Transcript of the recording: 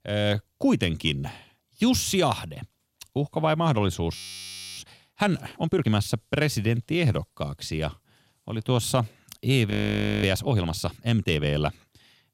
Kuitenkin Jussi Ahde, uhka vai mahdollisuus? Hän on pyrkimässä presidenttiehdokkaaksi ja oli tuossa... EVS-ohjelmassa MTVllä